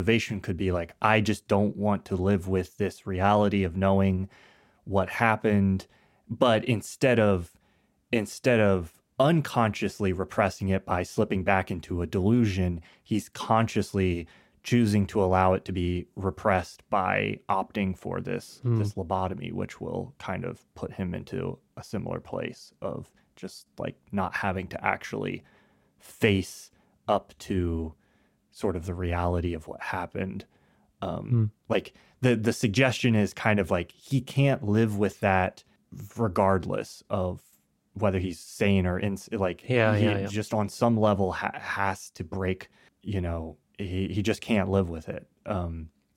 could be like, I just don't want to live with this reality of knowing what happened, but instead of instead of unconsciously repressing it by slipping back into a delusion, he's consciously choosing to allow it to be repressed by opting for this mm. this lobotomy, which will kind of put him into a similar place of just like not having to actually face up to sort of the reality of what happened. Um mm. like the, the suggestion is kind of like he can't live with that regardless of whether he's sane or ins- like yeah, he yeah, yeah. just on some level ha- has to break you know he, he just can't live with it um,